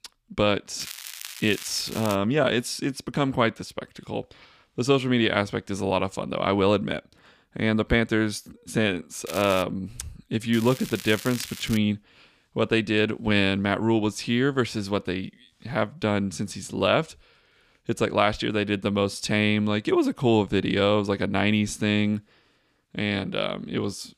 But it's um, yeah, it's it's become quite the spectacle. The social media aspect is a lot of fun though. I will admit. And the Panthers, since um, if you look at the difference between what they did when Matt Rule was here versus what they have done since he's left, it's like last year they did the most tame. Like it was a cool video, it was like a 90s thing. And um, it was